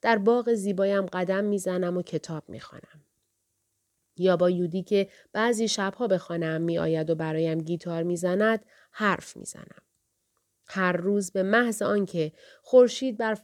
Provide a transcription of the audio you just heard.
در باغ زیبایم قدم می زنم و کتاب می یا با یودی که بعضی شبها به خانه می و برایم گیتار می زند حرف می زنم. هر روز به محض آنکه خورشید بر